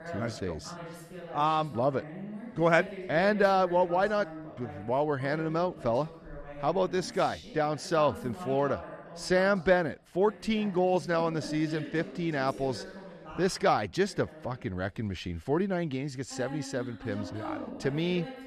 Tuesdays. Let's go. Um, Love it. Go ahead. And, uh, well, why not while we're handing them out fella how about this guy down south in florida sam bennett 14 goals now in the season 15 apples this guy just a fucking wrecking machine 49 games he gets 77 pims yeah, I love to me